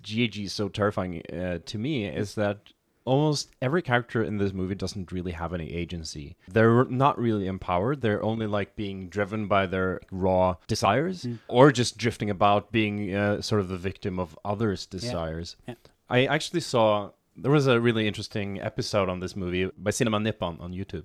G.A.G. so terrifying uh, to me is that almost every character in this movie doesn't really have any agency. They're not really empowered. They're only like being driven by their raw desires mm-hmm. or just drifting about, being uh, sort of the victim of others' desires. Yeah. Yeah. I actually saw there was a really interesting episode on this movie by cinema nippon on